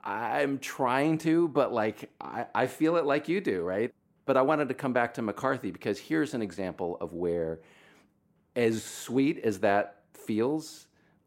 I'm trying to, but like I, I feel it like you do, right? But I wanted to come back to McCarthy because here's an example of where, as sweet as that feels,